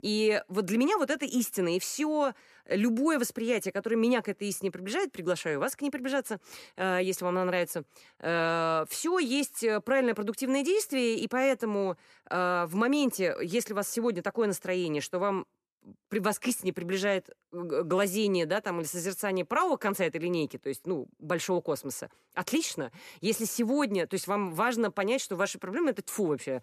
И вот для меня вот это истина. И все, любое восприятие, которое меня к этой истине приближает, приглашаю вас к ней приближаться, если вам она нравится, все есть правильное продуктивное действие, и поэтому в моменте, если у вас сегодня такое настроение, что вам при воскресенье приближает глазение, да, там, или созерцание правого конца этой линейки, то есть, ну, большого космоса. Отлично. Если сегодня, то есть вам важно понять, что ваши проблемы, это тьфу вообще,